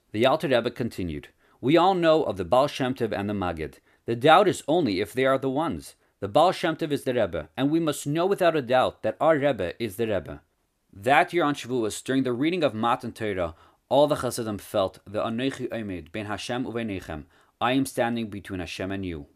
The Alter Rebbe continued, "We all know of the Baal Shemtiv and the Maggid. The doubt is only if they are the ones." The Bal Shemtiv is the Rebbe, and we must know without a doubt that our Rebbe is the Rebbe. That year on Shavuos, during the reading of Mat and Torah, all the Chassidim felt the Ani Chayimid Ben Hashem Uvenechem. I am standing between Hashem and you.